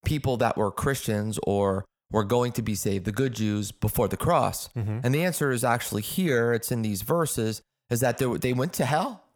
people that were Christians or were going to be saved, the good Jews, before the cross? Mm-hmm. And the answer is actually here. It's in these verses. Is that they, they went to hell?